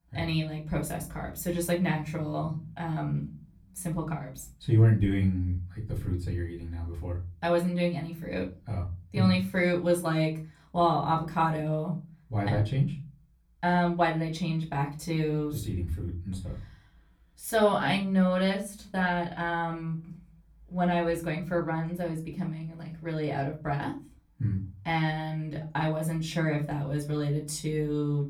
any like processed carbs. So just like natural, um, simple carbs. So you weren't doing like the fruits that you're eating now before? I wasn't doing any fruit. Oh. The mm-hmm. only fruit was like, well, avocado. Why did A- that change? Um, why did I change back to just eating fruit and stuff? So I noticed that. Um, when i was going for runs i was becoming like really out of breath hmm. and i wasn't sure if that was related to